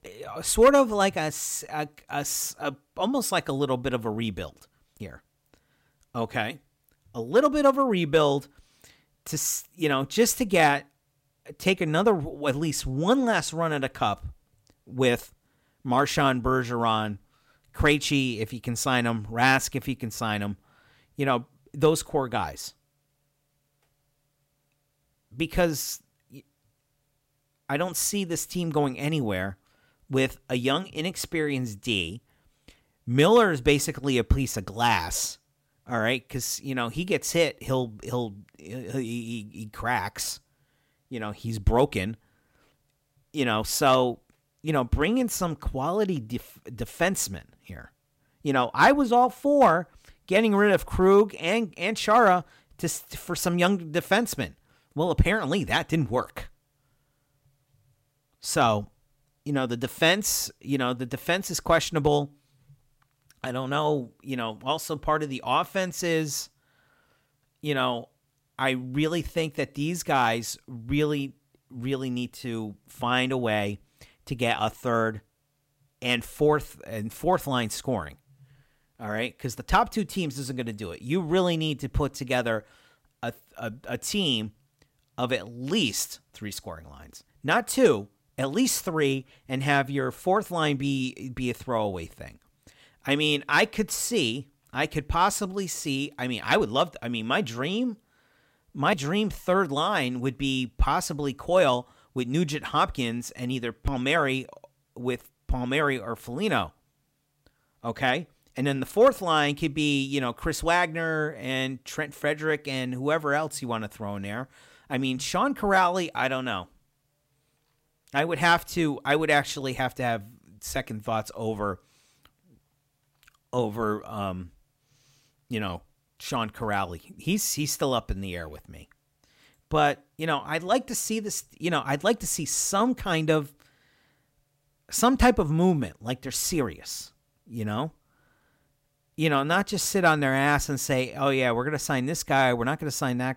sort of like a, a, a, a, almost like a little bit of a rebuild here. Okay. A little bit of a rebuild to, you know, just to get, take another, at least one last run at a cup with Marshawn Bergeron. Craechi if he can sign him, Rask if he can sign him. You know, those core guys. Because I don't see this team going anywhere with a young inexperienced D. Miller is basically a piece of glass, all right? Cuz you know, he gets hit, he'll he'll he he cracks. You know, he's broken. You know, so you know, bring in some quality def- defensemen here. You know, I was all for getting rid of Krug and and Chara to st- for some young defensemen. Well, apparently that didn't work. So, you know, the defense, you know, the defense is questionable. I don't know. You know, also part of the offense is, you know, I really think that these guys really, really need to find a way to get a third and fourth and fourth line scoring. All right? Cuz the top two teams isn't going to do it. You really need to put together a, a, a team of at least three scoring lines. Not two, at least three and have your fourth line be be a throwaway thing. I mean, I could see, I could possibly see, I mean, I would love to, I mean, my dream my dream third line would be possibly Coil with Nugent Hopkins and either Palmieri, with Palmieri or Felino. okay. And then the fourth line could be, you know, Chris Wagner and Trent Frederick and whoever else you want to throw in there. I mean, Sean Corrali, I don't know. I would have to. I would actually have to have second thoughts over, over, um, you know, Sean Corrali. He's he's still up in the air with me but you know i'd like to see this you know i'd like to see some kind of some type of movement like they're serious you know you know not just sit on their ass and say oh yeah we're going to sign this guy we're not going to sign that